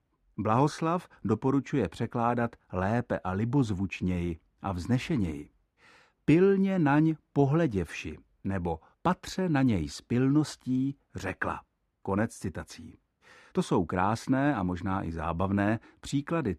Blahoslav doporučuje překládat lépe a libozvučněji a vznešeněji. Pilně naň pohleděvši, nebo patře na něj s pilností, řekla. Konec citací. To jsou krásné a možná i zábavné příklady